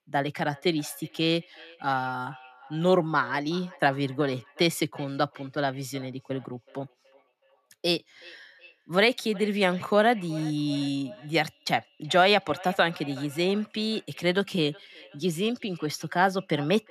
dalle caratteristiche eh, normali, tra virgolette, secondo appunto la visione di quel gruppo. E. Vorrei chiedervi ancora di, di. cioè, Joy ha portato anche degli esempi, e credo che gli esempi in questo caso